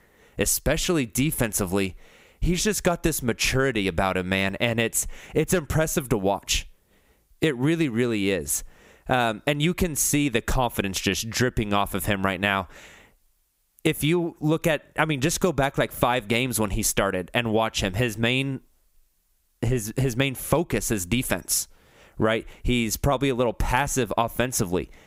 especially defensively he's just got this maturity about him man and it's it's impressive to watch it really really is um, and you can see the confidence just dripping off of him right now if you look at, I mean just go back like five games when he started and watch him, his main his, his main focus is defense, right? He's probably a little passive offensively.